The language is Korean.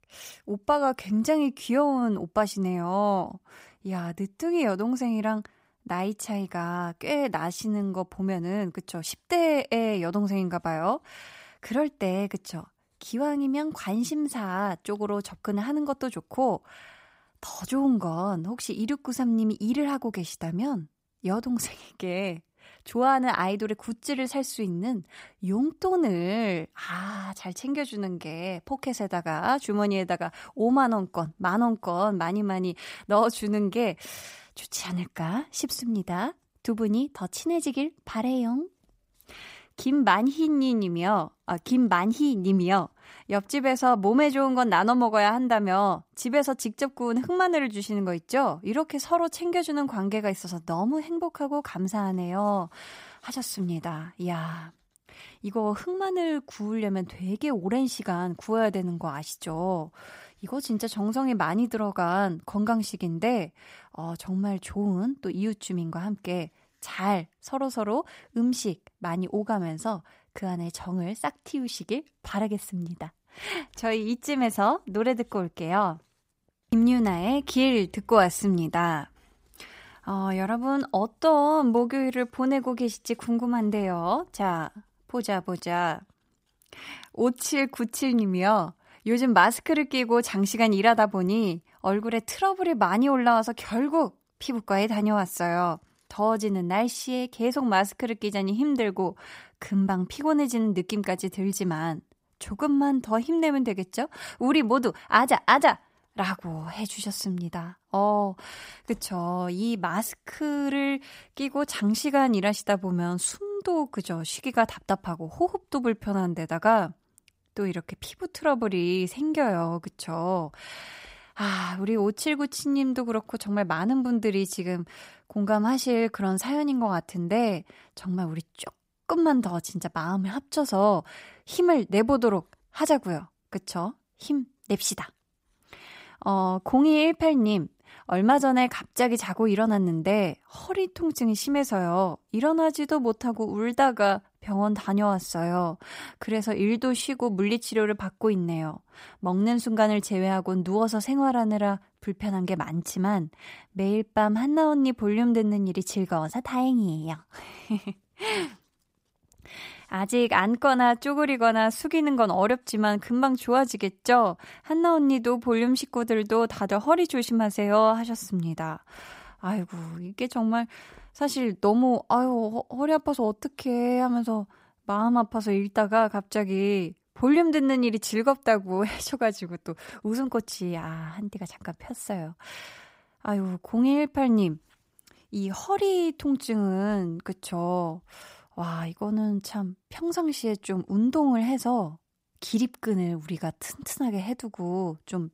오빠가 굉장히 귀여운 오빠시네요 야, 늦둥이 여동생이랑 나이 차이가 꽤 나시는 거 보면은, 그쵸. 10대의 여동생인가 봐요. 그럴 때, 그쵸. 기왕이면 관심사 쪽으로 접근을 하는 것도 좋고, 더 좋은 건, 혹시 2693님이 일을 하고 계시다면, 여동생에게, 좋아하는 아이돌의 굿즈를 살수 있는 용돈을 아, 잘 챙겨 주는 게 포켓에다가 주머니에다가 5만 원권, 만 원권 많이 많이 넣어 주는 게 좋지 않을까 싶습니다. 두 분이 더 친해지길 바래요 김만희 님이요. 아, 김만희 님이요. 옆집에서 몸에 좋은 건 나눠 먹어야 한다며 집에서 직접 구운 흑마늘을 주시는 거 있죠? 이렇게 서로 챙겨주는 관계가 있어서 너무 행복하고 감사하네요. 하셨습니다. 이야, 이거 흑마늘 구우려면 되게 오랜 시간 구워야 되는 거 아시죠? 이거 진짜 정성이 많이 들어간 건강식인데, 어, 정말 좋은 또 이웃주민과 함께 잘 서로서로 음식 많이 오가면서 그 안에 정을 싹 틔우시길 바라겠습니다 저희 이쯤에서 노래 듣고 올게요 김유나의 길 듣고 왔습니다 어, 여러분 어떤 목요일을 보내고 계실지 궁금한데요 자 보자 보자 5797님이요 요즘 마스크를 끼고 장시간 일하다 보니 얼굴에 트러블이 많이 올라와서 결국 피부과에 다녀왔어요 더워지는 날씨에 계속 마스크를 끼자니 힘들고 금방 피곤해지는 느낌까지 들지만, 조금만 더 힘내면 되겠죠? 우리 모두, 아자, 아자! 라고 해주셨습니다. 어, 그쵸. 이 마스크를 끼고 장시간 일하시다 보면 숨도, 그죠. 쉬기가 답답하고 호흡도 불편한데다가 또 이렇게 피부 트러블이 생겨요. 그쵸. 아, 우리 5797님도 그렇고 정말 많은 분들이 지금 공감하실 그런 사연인 것 같은데, 정말 우리 쭉 조금만 더 진짜 마음을 합쳐서 힘을 내보도록 하자고요. 그쵸 힘냅시다. 어, 공희일팔 님. 얼마 전에 갑자기 자고 일어났는데 허리 통증이 심해서요. 일어나지도 못하고 울다가 병원 다녀왔어요. 그래서 일도 쉬고 물리치료를 받고 있네요. 먹는 순간을 제외하고 누워서 생활하느라 불편한 게 많지만 매일 밤 한나 언니 볼륨 듣는 일이 즐거워서 다행이에요. 아직 앉거나 쪼그리거나 숙이는 건 어렵지만 금방 좋아지겠죠? 한나 언니도 볼륨 식구들도 다들 허리 조심하세요 하셨습니다. 아이고, 이게 정말 사실 너무, 아유, 허리 아파서 어떡해 하면서 마음 아파서 읽다가 갑자기 볼륨 듣는 일이 즐겁다고 해 줘가지고 또 웃음꽃이, 아, 한 띠가 잠깐 폈어요. 아유, 이 018님. 이 허리 통증은, 그쵸? 와 이거는 참 평상시에 좀 운동을 해서 기립근을 우리가 튼튼하게 해두고 좀